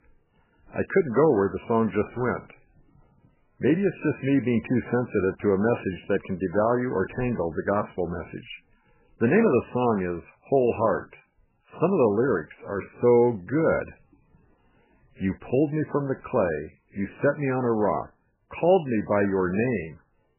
I couldn't go where the song just went. Maybe it's just me being too sensitive to a message that can devalue or tangle the gospel message. The name of the song is Whole Heart. Some of the lyrics are so good. You pulled me from the clay, you set me on a rock, called me by your name,